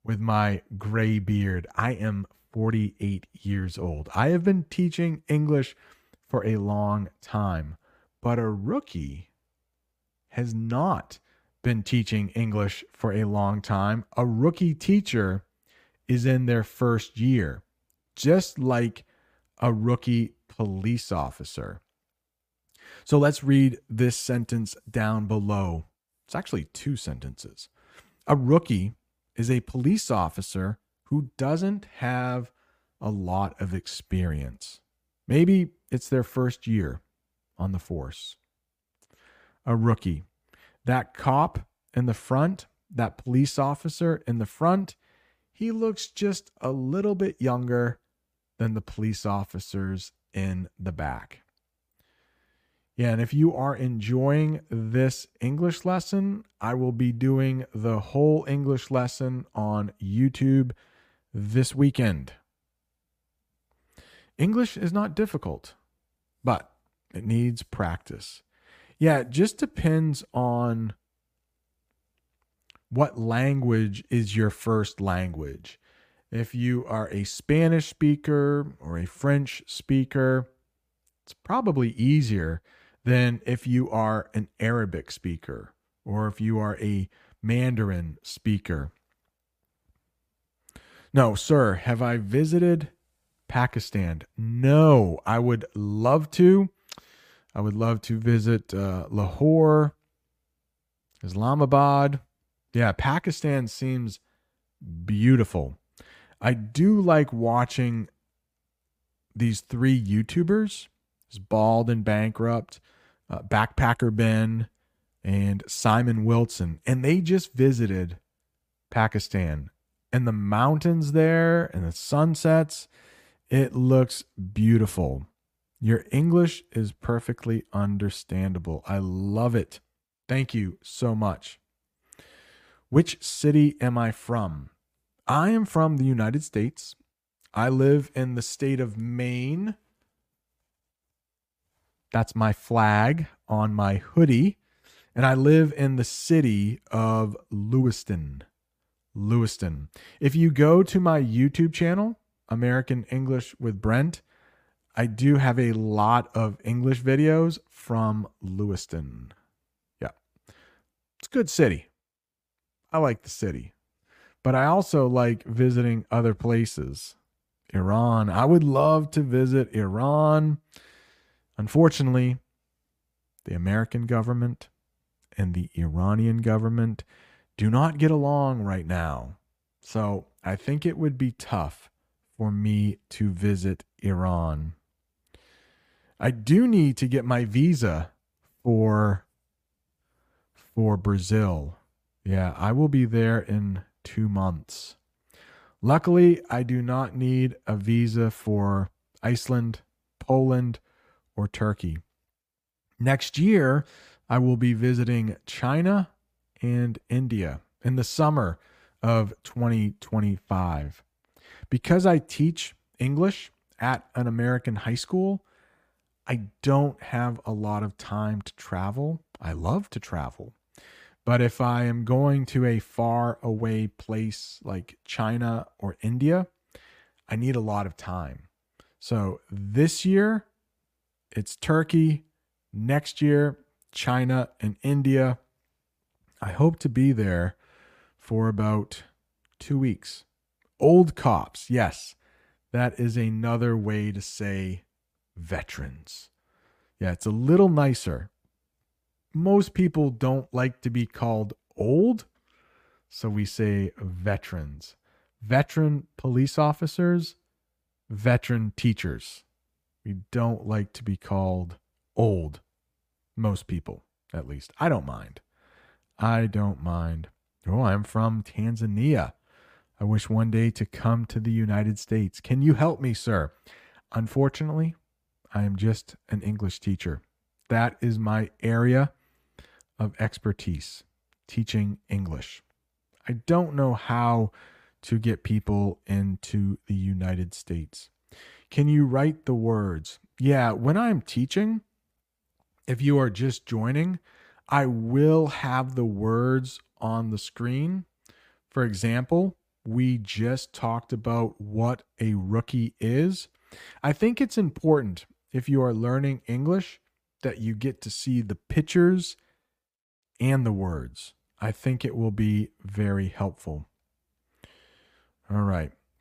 with my gray beard? I am 48 years old. I have been teaching English for a long time, but a rookie has not been teaching English for a long time. A rookie teacher is in their first year, just like a rookie police officer So let's read this sentence down below. It's actually two sentences. A rookie is a police officer who doesn't have a lot of experience. Maybe it's their first year on the force. A rookie. That cop in the front, that police officer in the front, he looks just a little bit younger than the police officers In the back. Yeah, and if you are enjoying this English lesson, I will be doing the whole English lesson on YouTube this weekend. English is not difficult, but it needs practice. Yeah, it just depends on what language is your first language. If you are a Spanish speaker or a French speaker, it's probably easier than if you are an Arabic speaker or if you are a Mandarin speaker. No, sir, have I visited Pakistan? No, I would love to. I would love to visit uh, Lahore, Islamabad. Yeah, Pakistan seems beautiful. I do like watching these three YouTubers this Bald and Bankrupt, uh, Backpacker Ben, and Simon Wilson. And they just visited Pakistan and the mountains there and the sunsets. It looks beautiful. Your English is perfectly understandable. I love it. Thank you so much. Which city am I from? I am from the United States. I live in the state of Maine. That's my flag on my hoodie. And I live in the city of Lewiston. Lewiston. If you go to my YouTube channel, American English with Brent, I do have a lot of English videos from Lewiston. Yeah. It's a good city. I like the city but i also like visiting other places iran i would love to visit iran unfortunately the american government and the iranian government do not get along right now so i think it would be tough for me to visit iran i do need to get my visa for for brazil yeah i will be there in Two months. Luckily, I do not need a visa for Iceland, Poland, or Turkey. Next year, I will be visiting China and India in the summer of 2025. Because I teach English at an American high school, I don't have a lot of time to travel. I love to travel. But if I am going to a far away place like China or India, I need a lot of time. So this year, it's Turkey. Next year, China and India. I hope to be there for about two weeks. Old cops, yes, that is another way to say veterans. Yeah, it's a little nicer. Most people don't like to be called old, so we say veterans, veteran police officers, veteran teachers. We don't like to be called old, most people, at least. I don't mind. I don't mind. Oh, I'm from Tanzania. I wish one day to come to the United States. Can you help me, sir? Unfortunately, I am just an English teacher, that is my area. Of expertise teaching English. I don't know how to get people into the United States. Can you write the words? Yeah, when I'm teaching, if you are just joining, I will have the words on the screen. For example, we just talked about what a rookie is. I think it's important if you are learning English that you get to see the pictures. And the words. I think it will be very helpful. All right.